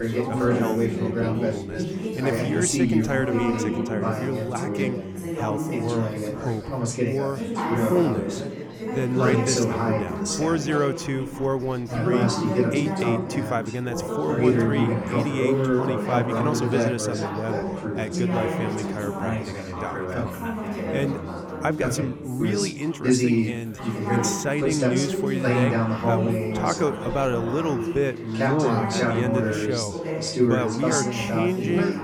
of health, hope, and wholeness. And if you're sick and tired of being sick and tired, if you're lacking health or hope or wholeness, then write this number down 402 413 8825. Again, that's 413 8825. You can also visit us on the web at Chiropractic. Dot com. And I've got some really interesting and exciting news for you today. Uh, we'll talk a, about it a little bit more at the end of the show, but we are changing